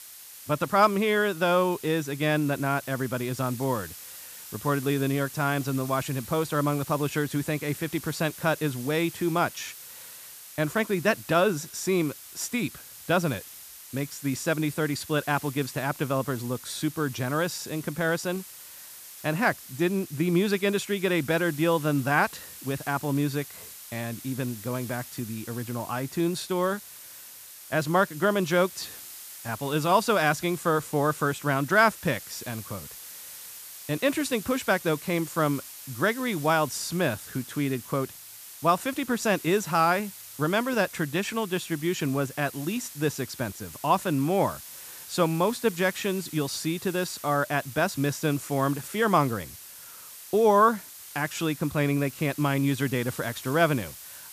but the problem here though is again that not everybody is on board reportedly the new york times and the washington post are among the publishers who think a 50% cut is way too much and frankly, that does seem steep, doesn't it? Makes the 70 30 split Apple gives to app developers look super generous in comparison. And heck, didn't the music industry get a better deal than that with Apple Music and even going back to the original iTunes store? As Mark Gurman joked, Apple is also asking for four first round draft picks, end quote. An interesting pushback, though, came from Gregory Wildsmith, Smith, who tweeted, quote, While 50% is high, remember that traditional distribution was at least this expensive often more so most objections you'll see to this are at best misinformed fear-mongering or actually complaining they can't mine user data for extra revenue